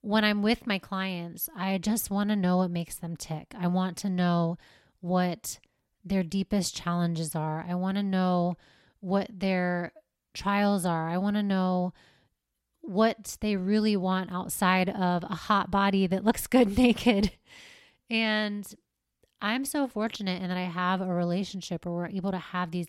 when I'm with my clients, I just want to know what makes them tick. I want to know what. Their deepest challenges are. I want to know what their trials are. I want to know what they really want outside of a hot body that looks good naked. And I'm so fortunate in that I have a relationship where we're able to have